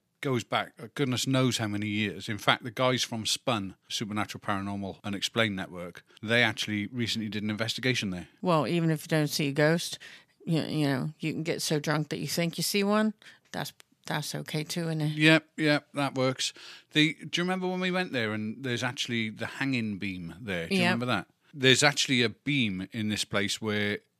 goes back, goodness knows how many years. In fact, the guys from Spun, Supernatural, Paranormal, Unexplained Network, they actually recently did an investigation there. Well, even if you don't see a ghost, you you know you can get so drunk that you think you see one. That's that's okay too, isn't it? Yep, yep, that works. The Do you remember when we went there? And there's actually the hanging beam there. Do you remember that? There's actually a beam in this place where